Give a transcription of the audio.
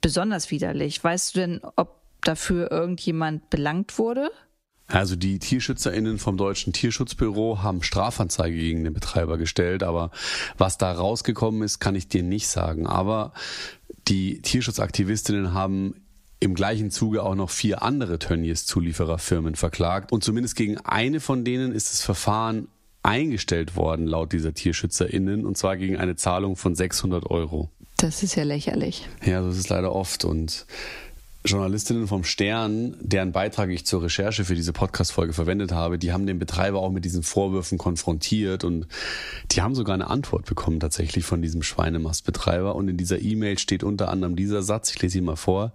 besonders widerlich. Weißt du denn, ob dafür irgendjemand belangt wurde? Also, die TierschützerInnen vom Deutschen Tierschutzbüro haben Strafanzeige gegen den Betreiber gestellt, aber was da rausgekommen ist, kann ich dir nicht sagen. Aber die TierschutzaktivistInnen haben im gleichen Zuge auch noch vier andere Tönnies-Zuliefererfirmen verklagt und zumindest gegen eine von denen ist das Verfahren eingestellt worden, laut dieser TierschützerInnen, und zwar gegen eine Zahlung von 600 Euro. Das ist ja lächerlich. Ja, das so ist es leider oft und Journalistinnen vom Stern, deren Beitrag ich zur Recherche für diese Podcast Folge verwendet habe, die haben den Betreiber auch mit diesen Vorwürfen konfrontiert und die haben sogar eine Antwort bekommen tatsächlich von diesem Schweinemastbetreiber und in dieser E-Mail steht unter anderem dieser Satz, ich lese ihn mal vor: